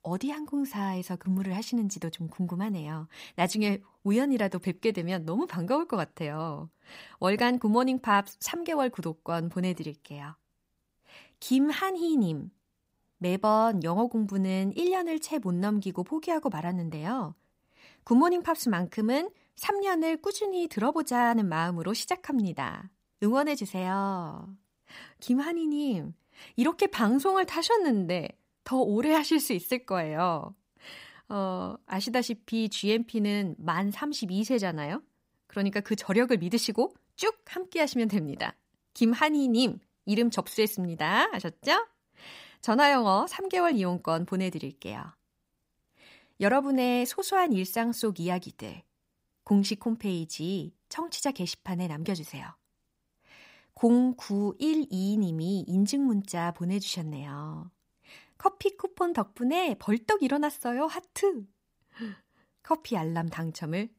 어디 항공사에서 근무를 하시는지도 좀 궁금하네요. 나중에 우연이라도 뵙게 되면 너무 반가울 것 같아요. 월간 굿모닝팝 3개월 구독권 보내드릴게요. 김한희님, 매번 영어 공부는 1년을 채못 넘기고 포기하고 말았는데요. 굿모닝팝스만큼은 3년을 꾸준히 들어보자는 마음으로 시작합니다. 응원해 주세요. 김한희님, 이렇게 방송을 타셨는데 더 오래 하실 수 있을 거예요. 어, 아시다시피 GMP는 만 32세잖아요? 그러니까 그 저력을 믿으시고 쭉 함께 하시면 됩니다. 김한희님, 이름 접수했습니다. 아셨죠? 전화영어 3개월 이용권 보내드릴게요. 여러분의 소소한 일상 속 이야기들, 공식 홈페이지 청취자 게시판에 남겨주세요. 0912님이 인증문자 보내주셨네요. 커피 쿠폰 덕분에 벌떡 일어났어요, 하트! 커피 알람 당첨을